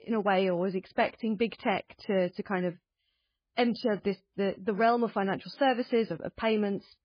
in a way or is expecting big tech to to kind of enter this the, the realm of financial services, of, of payments,